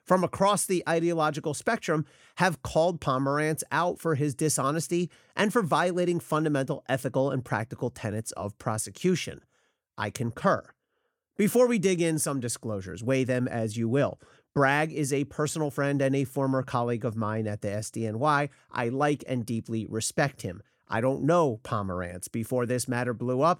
from across the ideological spectrum have called Pomerantz out for his dishonesty and for violating fundamental ethical and practical tenets of prosecution. I concur. Before we dig in some disclosures, weigh them as you will. Bragg is a personal friend and a former colleague of mine at the SDNY. I like and deeply respect him. I don't know Pomerantz. Before this matter blew up,